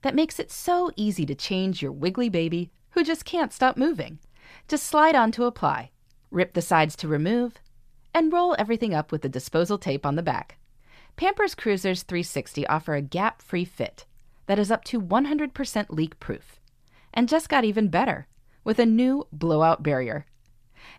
that makes it so easy to change your wiggly baby. Who just can't stop moving? Just slide on to apply, rip the sides to remove, and roll everything up with the disposal tape on the back. Pampers Cruisers 360 offer a gap free fit that is up to 100% leak proof, and just got even better with a new blowout barrier.